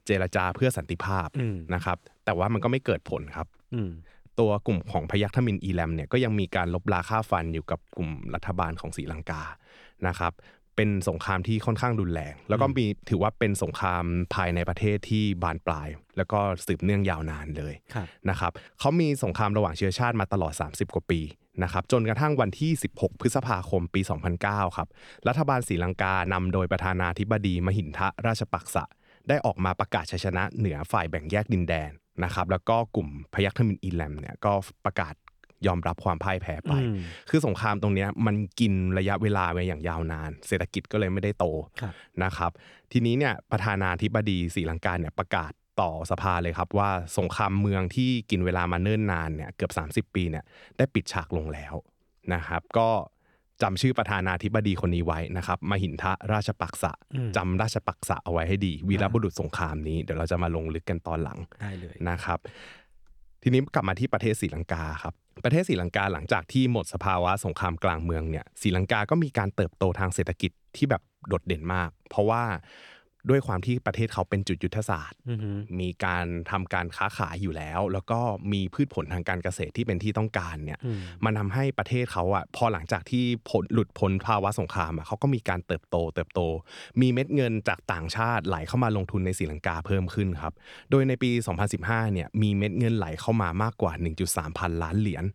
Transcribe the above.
รจาเพื่อสันติภาพนะครับแต่ว่ามันก็ไม่เกิดผลครับตัวกลุ่มของพยัคฆ์ทมินีแรมเนี่ยก็ยังมีการลบราค่าฟันอยู่กับกลุ่มรัฐบาลของสีหลังกานะครับเป็นสงครามที่ค่อนข้างดุนแรงแล้วก็มีถือว่าเป็นสงครามภายในประเทศที่บานปลายแล้วก็สืบเนื่องยาวนานเลยนะครับเขามีสงครามระหว่างเชื้อชาติมาตลอด30กว่าปีนะครับจนกระทั่งวันที่16พฤษภาคมปี2009ครับรัฐบาลสีลังกานนำโดยประธานาธิบดีมหินทะราชปักษะได้ออกมาประกาศชัยชนะเหนือฝ่ายแบ่งแยกดินแดนนะครับแล้วก็กลุ่มพยัคฆ์ทมิฬอิมเนี่ยก็ประกาศยอมรับความพ่ายแพ้ไปคือสงครามตรงนี้มันกินระยะเวลาไปอย่างยาวนานเศรษฐกิจก็เลยไม่ได้โตนะครับทีนี้เนี่ยประธานาธิบดีสี่หลังการเนี่ยประกาศต่อสภาเลยครับว่าสงครามเมืองที่กินเวลามาเนิ่นนานเนี่ยเกือบ30ปีเนี่ยได้ปิดฉากลงแล้วนะครับก็จำชื่อประธานาธิบดีคนนี้ไว้นะครับมาหินทะราชปักษะจำราชปักษะเอาไว้ให้ดีวีรบุรุษสงครามนี้เดี๋ยวเราจะมาลงลึกกันตอนหลังได้เลยนะครับทีนี้กลับมาที่ประเทศศรีลังกาครับประเทศศรีลังกาหลังจากที่หมดสภาวะสงครามกลางเมืองเนี่ยศรีลังกาก็มีการเติบโตทางเศรษฐกิจที่แบบโดดเด่นมากเพราะว่าด้วยความที่ประเทศเขาเป็นจุดยุทธศาสตร์มีการทำการค้าขายอยู่แล้วแล้วก็มีพืชผลทางการเกษตรที่เป็นที่ต้องการเนี่ยมันทำให้ประเทศเขาอะพอหลังจากที่ผลหลุดพ้นภาวะสงครามอะเขาก็มีการเติบโตเติบโตมีเม็ดเงินจากต่างชาติไหลเข้ามาลงทุนในศรีลังกาเพิ่มขึ้นครับโดยในปี2 0 1 5เนี่ยมีเม็ดเงินไหลเข้ามามากกว่า1 3พันล้านเหรียญ